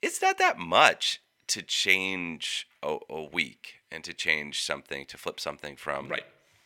it's not that much to change a, a week and to change something to flip something from right.